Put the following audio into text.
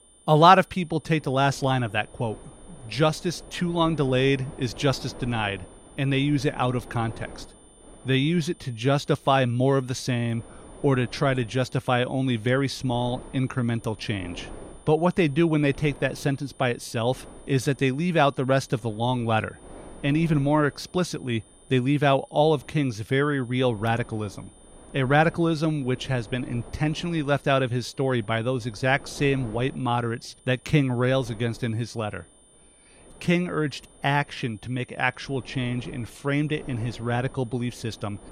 a lot of people take the last line of that quote justice too long delayed is justice denied and they use it out of context they use it to justify more of the same or to try to justify only very small incremental change but what they do when they take that sentence by itself is that they leave out the rest of the long letter and even more explicitly they leave out all of king's very real radicalism a radicalism which has been intentionally left out of his story by those exact same white moderates that King rails against in his letter. King urged action to make actual change and framed it in his radical belief system,